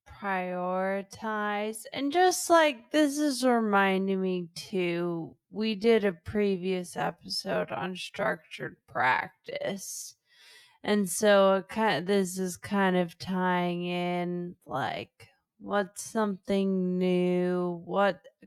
Prioritize, and just like this is reminding me too. We did a previous episode on structured practice, and so it kind of, this is kind of tying in. Like, what's something new? What